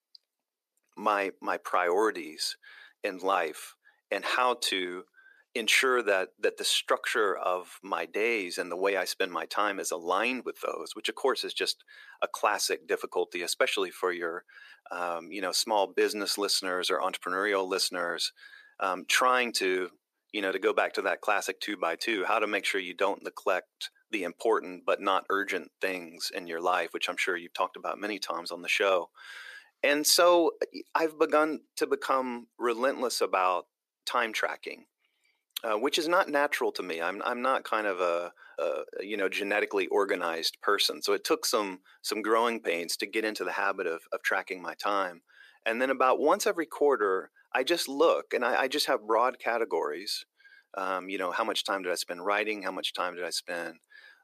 my, my priorities in life and how to ensure that that the structure of my days and the way I spend my time is aligned with those, which of course is just a classic difficulty, especially for your um, you know small business listeners or entrepreneurial listeners um, trying to, you know, to go back to that classic two by two, how to make sure you don't neglect, the important but not urgent things in your life, which I'm sure you've talked about many times on the show, and so I've begun to become relentless about time tracking, uh, which is not natural to me. I'm, I'm not kind of a, a you know genetically organized person, so it took some some growing pains to get into the habit of, of tracking my time, and then about once every quarter, I just look and I, I just have broad categories. Um, you know, how much time did I spend writing? How much time did I spend